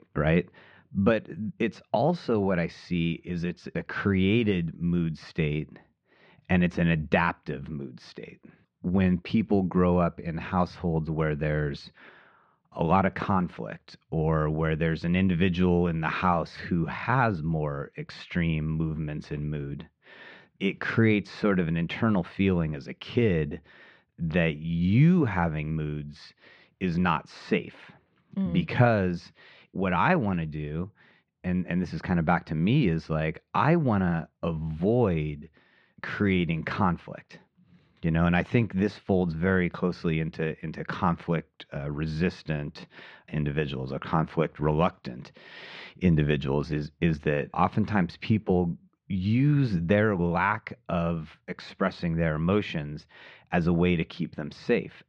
right? but it's also what i see is it's a created mood state and it's an adaptive mood state when people grow up in households where there's a lot of conflict or where there's an individual in the house who has more extreme movements in mood it creates sort of an internal feeling as a kid that you having moods is not safe mm. because what i want to do and, and this is kind of back to me is like i want to avoid creating conflict you know and i think this folds very closely into, into conflict uh, resistant individuals or conflict reluctant individuals Is is that oftentimes people use their lack of expressing their emotions as a way to keep them safe